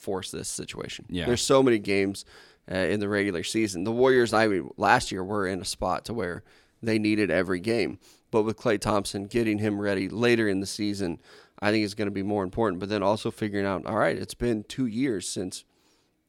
force this situation. Yeah. There's so many games uh, in the regular season. The Warriors I mean, last year were in a spot to where they needed every game. But with Klay Thompson getting him ready later in the season, I think it's going to be more important, but then also figuring out, all right, it's been 2 years since